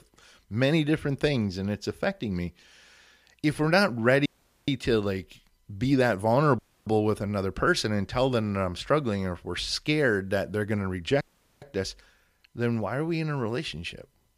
many different things, and it's affecting me if we're not ready to like be that vulnerable with another person and tell them that I'm struggling, or if we're scared that they're gonna reject us, then why are we in a relationship?